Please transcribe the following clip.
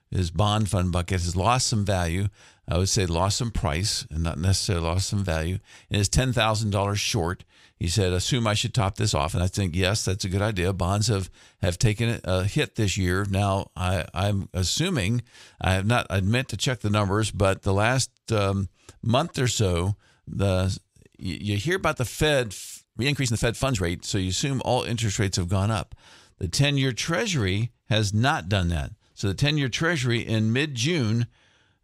his bond fund bucket, has lost some value. I would say lost some price, and not necessarily lost some value. And is ten thousand dollars short. He said, assume I should top this off, and I think yes, that's a good idea. Bonds have have taken a hit this year. Now I I'm assuming I have not. I meant to check the numbers, but the last um, month or so the you hear about the Fed increasing the Fed funds rate, so you assume all interest rates have gone up. The ten-year Treasury has not done that. So the ten-year Treasury in